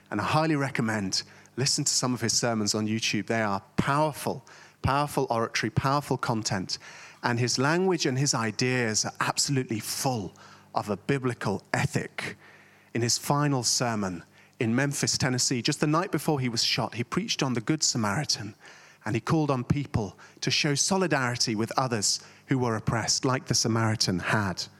and i highly recommend listen to some of his sermons on youtube they are powerful powerful oratory powerful content and his language and his ideas are absolutely full of a biblical ethic. In his final sermon in Memphis, Tennessee, just the night before he was shot, he preached on the Good Samaritan and he called on people to show solidarity with others who were oppressed, like the Samaritan had.